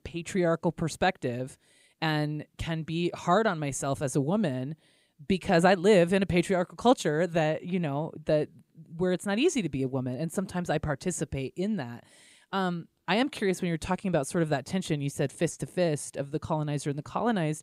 patriarchal perspective, and can be hard on myself as a woman because I live in a patriarchal culture that you know that where it's not easy to be a woman. And sometimes I participate in that. Um, I am curious when you're talking about sort of that tension. You said fist to fist of the colonizer and the